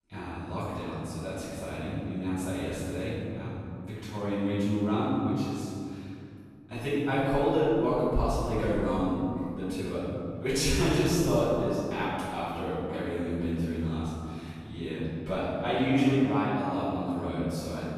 uh, lockdown, so that's exciting. We announced that yesterday. Um, Victorian regional run, which is, I think I've called it What Could Possibly Go Wrong, the tour, which I just thought is apt after everything we've been through in the last year. But I usually write a lot on the road, so I,